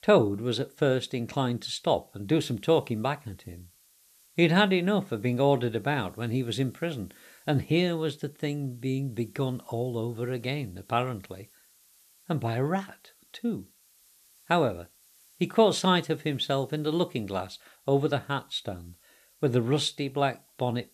Toad was at first inclined to stop and do some talking back at him. He'd had enough of being ordered about when he was in prison, and here was the thing being begun all over again, apparently, and by a rat, too. However, he caught sight of himself in the looking glass over the hat stand, with the rusty black bonnet